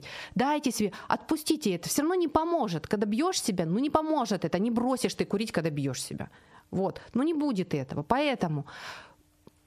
дайте себе, отпустите это. Все равно не поможет. Когда бьешь себя, ну не поможет это, не бросишь ты курить, когда бьешь себя. Вот, ну не будет этого. Поэтому